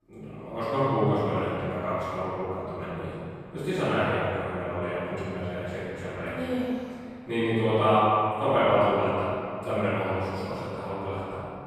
Olisikohan kuukausi mennyt eteenpäin, kaksi, kolme kuukautta mennyt. Ja just isä näihin aikoihin meillä oli jo ensimmäisiä esityksiä melkein. Niin. Niin, niin tuota, vaan tulla, että tämmöinen mahdollisuus olisi, että haluatko